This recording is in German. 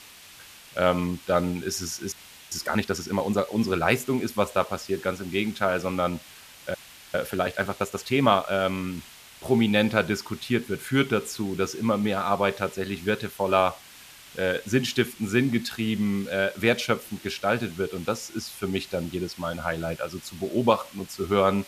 dann ist es, ist es gar nicht, dass es immer unser, unsere Leistung ist, was da passiert, ganz im Gegenteil, sondern äh, vielleicht einfach, dass das Thema ähm, prominenter diskutiert wird, führt dazu, dass immer mehr Arbeit tatsächlich wertevoller. Äh, sinnstiften, sinngetrieben, äh, wertschöpfend gestaltet wird und das ist für mich dann jedes Mal ein Highlight, also zu beobachten und zu hören,